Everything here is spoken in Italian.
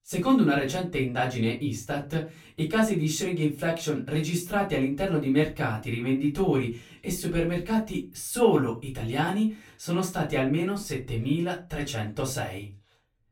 Secondo una recente indagine Istat, i casi di shrink inflection registrati all'interno di mercati, rivenditori e supermercati solo italiani sono stati almeno 7306.